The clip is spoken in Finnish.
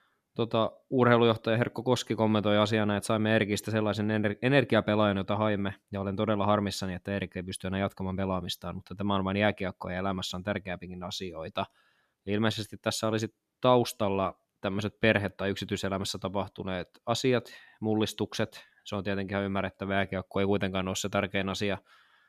Tota, urheilujohtaja Herkko Koski kommentoi asiana, että saimme Erikistä sellaisen energiapelaajan, jota haimme, Ja Olen todella harmissani, että Erik ei pysty enää jatkamaan pelaamistaan, mutta tämä on vain jääkeakkoja ja elämässä on tärkeämpiäkin asioita. Ja ilmeisesti tässä olisi taustalla tämmöiset perhettä tai yksityiselämässä tapahtuneet asiat, mullistukset. Se on tietenkin ihan ymmärrettävä. jääkiekko, ei kuitenkaan ole se tärkein asia.